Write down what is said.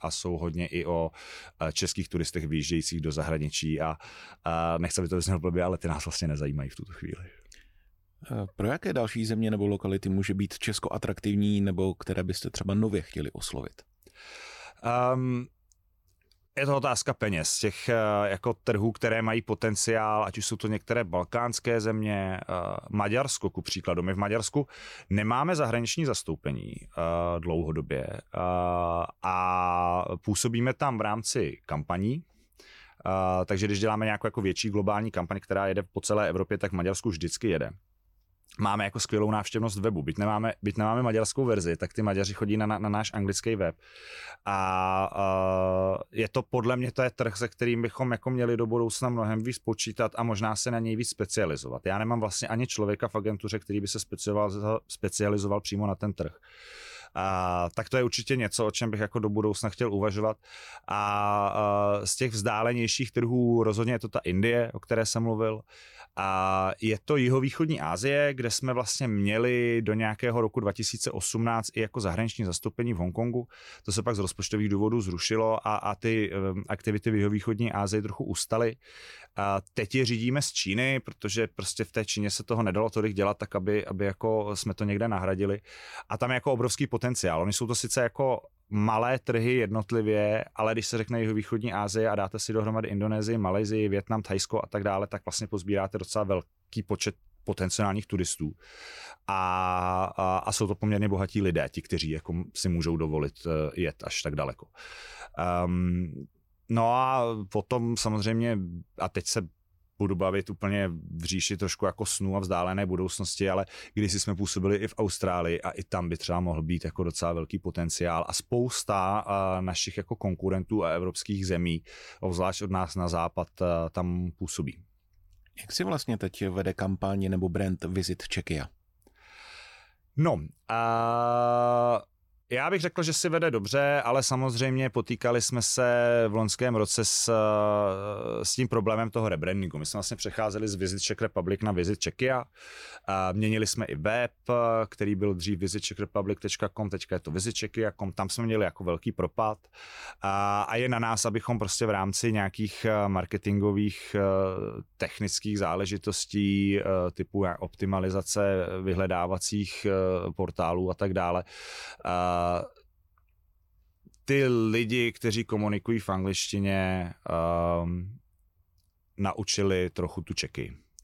a jsou hodně i o českých turistech vyjíždějících do zahraničí a, a nechci by to vyzměnit blbě, ale ty nás vlastně nezajímají v tuto chvíli. Pro jaké další země nebo lokality může být Česko atraktivní nebo které byste třeba nově chtěli oslovit? Um, je to otázka peněz. Těch jako trhů, které mají potenciál, ať už jsou to některé balkánské země, Maďarsko, ku příkladu. My v Maďarsku nemáme zahraniční zastoupení dlouhodobě a působíme tam v rámci kampaní. Takže když děláme nějakou jako větší globální kampaň, která jede po celé Evropě, tak v Maďarsku vždycky jede máme jako skvělou návštěvnost webu. Byt nemáme, nemáme maďarskou verzi, tak ty maďaři chodí na, na, na náš anglický web. A, a je to podle mě to je trh, se kterým bychom jako měli do budoucna mnohem víc počítat a možná se na něj víc specializovat. Já nemám vlastně ani člověka v agentuře, který by se specializoval, specializoval přímo na ten trh. A, tak to je určitě něco, o čem bych jako do budoucna chtěl uvažovat. A, a, z těch vzdálenějších trhů rozhodně je to ta Indie, o které jsem mluvil. A je to jihovýchodní Asie, kde jsme vlastně měli do nějakého roku 2018 i jako zahraniční zastoupení v Hongkongu. To se pak z rozpočtových důvodů zrušilo a, a ty um, aktivity v jihovýchodní Asii trochu ustaly. A teď je řídíme z Číny, protože prostě v té Číně se toho nedalo tolik dělat, tak aby, aby jako jsme to někde nahradili. A tam je jako obrovský potom ale oni jsou to sice jako malé trhy jednotlivě, ale když se řekne jihovýchodní Asie a dáte si dohromady Indonésii, Malezii, Větnam, Thajsko a tak dále, tak vlastně pozbíráte docela velký počet potenciálních turistů. A, a, a jsou to poměrně bohatí lidé, ti, kteří jako si můžou dovolit jet až tak daleko. Um, no a potom samozřejmě, a teď se. Budu bavit úplně v říši trošku jako snu a vzdálené budoucnosti, ale když jsme působili i v Austrálii a i tam by třeba mohl být jako docela velký potenciál a spousta uh, našich jako konkurentů a evropských zemí, obzvlášť od nás na západ, uh, tam působí. Jak si vlastně teď vede kampaně nebo brand Visit Czechia? No, a uh... Já bych řekl, že si vede dobře, ale samozřejmě potýkali jsme se v loňském roce s, s, tím problémem toho rebrandingu. My jsme vlastně přecházeli z Visit Czech Republic na Visit Czechia. měnili jsme i web, který byl dřív visitchechrepublic.com, teď je to Visit Czechia.com. tam jsme měli jako velký propad. A, a, je na nás, abychom prostě v rámci nějakých marketingových technických záležitostí typu optimalizace vyhledávacích portálů a tak dále, a, ty lidi, kteří komunikují v anglištině, um, naučili trochu tu čeky.